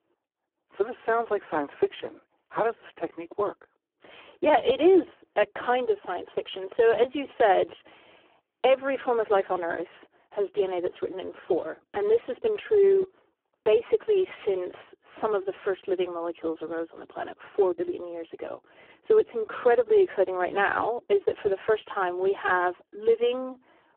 So this sounds like science fiction. How does this technique work? Yeah, it is a kind of science fiction. So as you said, Every form of life on Earth has DNA that's written in four. and this has been true basically since some of the first living molecules arose on the planet four billion years ago. So what's incredibly exciting right now is that for the first time we have living,